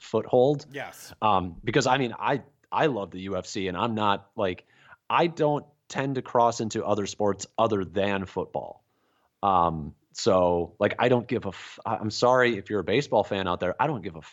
foothold. Yes. Um, because I mean, I, I love the UFC and I'm not like, I don't tend to cross into other sports other than football. Um, so, like, I don't give a. F- I'm sorry if you're a baseball fan out there. I don't give a